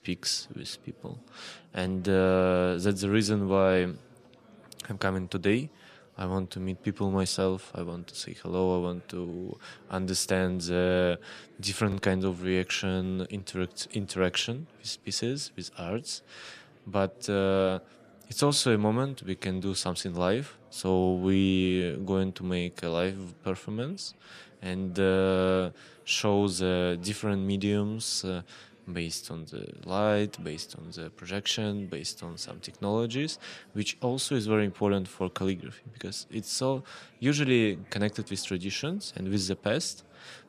with people and uh, that's the reason why i'm coming today i want to meet people myself i want to say hello i want to understand the different kind of reaction interact interaction with pieces with arts but uh, it's also a moment we can do something live. So we going to make a live performance and uh, show the different mediums. Uh, Based on the light, based on the projection, based on some technologies, which also is very important for calligraphy because it's so usually connected with traditions and with the past.